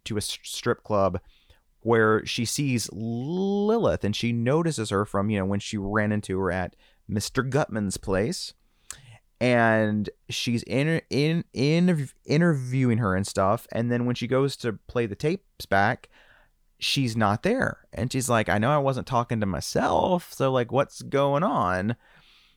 to a strip club where she sees Lilith, and she notices her from you know when she ran into her at Mister Gutman's place. And she's in in in interviewing her and stuff. And then when she goes to play the tapes back, she's not there. And she's like, I know I wasn't talking to myself. So like, what's going on?